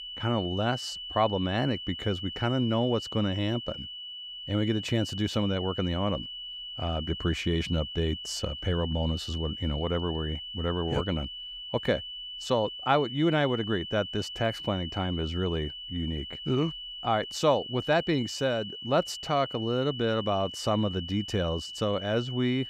kind of less problematic because we kind of know what's going to happen, and we get a chance to do some of that work in the autumn, uh, depreciation updates, uh, payroll bonuses, what you know, whatever we whatever we're yep. working on. Okay, so I would, you and I would agree that this tax planning time is really unique. Mm-hmm. All right. So, with that being said, let's talk a little bit about some of the details. So, as we